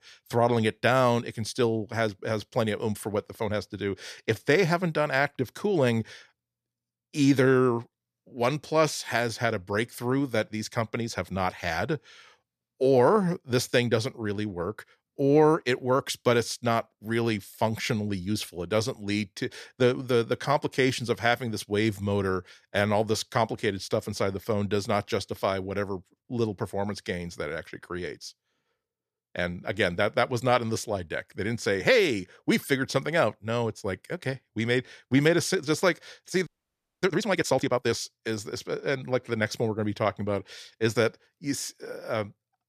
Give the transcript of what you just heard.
throttling it down it can still has has plenty of oomph for what the phone has to do if they haven't done active cooling either OnePlus has had a breakthrough that these companies have not had or this thing doesn't really work or it works, but it's not really functionally useful. It doesn't lead to the the the complications of having this wave motor and all this complicated stuff inside the phone does not justify whatever little performance gains that it actually creates. And again, that that was not in the slide deck. They didn't say, "Hey, we figured something out." No, it's like, okay, we made we made a just like see the, the reason why I get salty about this is this and like the next one we're going to be talking about is that you.